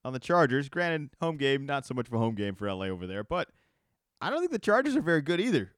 on the chargers. Granted home game, not so much of a home game for LA over there, but I don't think the Chargers are very good either.